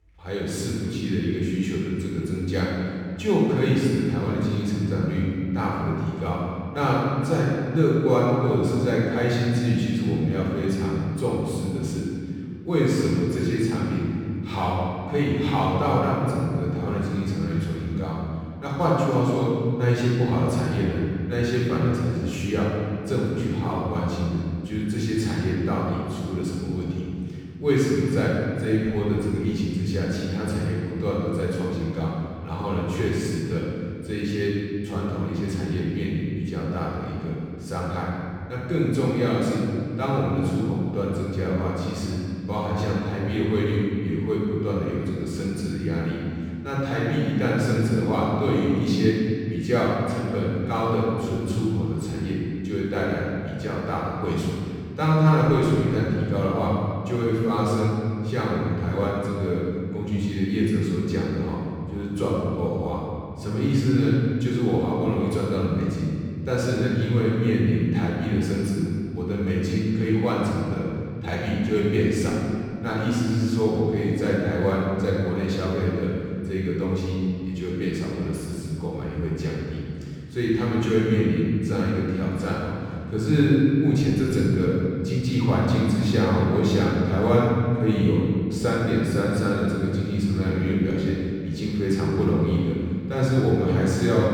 ，还有伺服器的一个需求的这个增加，就可以使得台湾的经济成长率大幅的提高。那在乐观或者是在开心之余，其实我们要非常重视的是，为什么这些产品好可以好到让整个台湾的经济成长率创新高？那换句话说，那一些不好的产业呢？那一些反而才是需要政府去好好关心的。就是这些产业到底出了什么问题？为什么在这一波的这个疫情之下，其他产业不断的在创新高，然后呢，却使得这一些传统的一些产业面临比较大的一个伤害？那更重要的是，当我们的出口不断增加的话，其实包含像台币的汇率也会不断的有这个升值的压力。那台币一旦升值的话，对于一些比较成本高的存出口的产业，就会带来比较大的汇损。当它的汇损一旦提高的话，就会发生像我们台湾这个工具机的业者所讲的哈，就是赚不够花。什么意思呢？就是我好不容易赚到了美金，但是呢，因为面临台币的升值，我的美金可以换成的台币就会变少。那意思是说，我可以在台湾，在国内消费的这个东西也就会变少，我的实质购买力会降低，所以他们就会面临这样一个挑战，哈。可是目前这整个经济环境之下，哈，我想台湾可以有三点三三的这个经济成长率的表现，已经非常不容易的。但是我们还是要